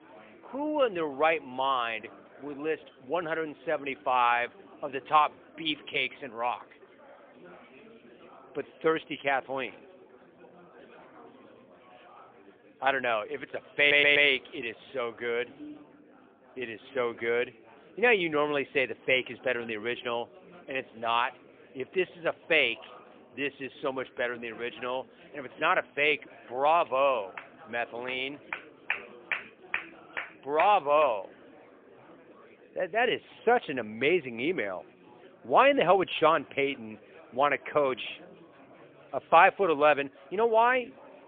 Who in their right mind would list 175 of the top beefcakes in rock? But thirsty Kathleen, I don't know if it's a fake. It is so good. It is so good. You know, how you normally say the fake is better than the original, and it's not. If this is a fake, this is so much better than the original. And if it's not a fake, bravo, methylene. Bravo. That that is such an amazing email. Why in the hell would Sean Payton want to coach a 5 foot 11? You know why,